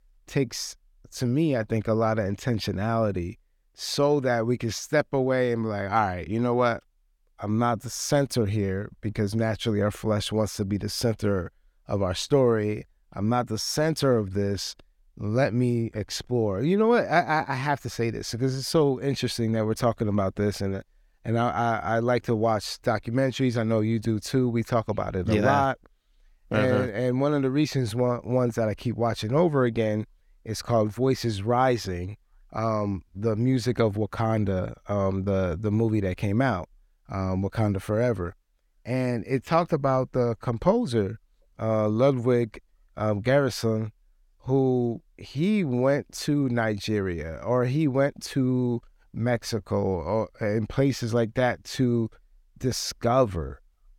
takes, to me, I think, a lot of intentionality so that we can step away and be like, all right, you know what? I'm not the center here because naturally our flesh wants to be the center of our story. I'm not the center of this. Let me explore. You know what? I, I, I have to say this because it's so interesting that we're talking about this, and and I, I, I like to watch documentaries. I know you do too. We talk about it a yeah. lot. Mm-hmm. And and one of the reasons one ones that I keep watching over again is called Voices Rising. Um, the music of Wakanda, um, the the movie that came out, um, Wakanda Forever, and it talked about the composer uh, Ludwig um, Garrison. Who he went to Nigeria or he went to Mexico or in places like that to discover.